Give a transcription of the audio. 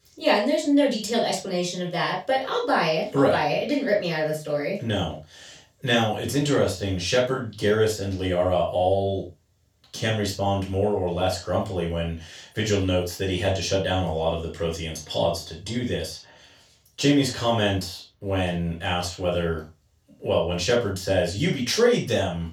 Yeah, and there's no detailed explanation of that, but I'll buy it. I'll right. buy it. It didn't rip me out of the story. No. Now, it's interesting. Shepard, Garrus, and Liara all can respond more or less grumpily when Vigil notes that he had to shut down a lot of the Prothean's pods to do this. Jamie's comment. When asked whether well, when Shepard says, You betrayed them